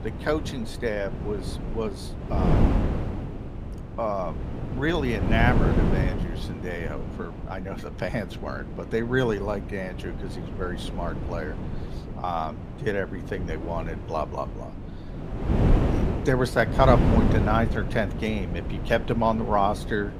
the coaching staff was was um uh really enamored of andrew sandeo for i know the fans weren't but they really liked andrew because he's a very smart player um did everything they wanted blah blah blah there was that cutoff point the ninth or tenth game. If you kept him on the roster,